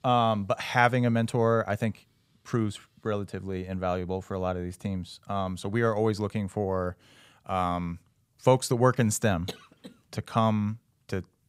but having a mentor, I think, proves relatively invaluable for a lot of these teams. Um, so, we are always looking for um, folks that work in STEM to come to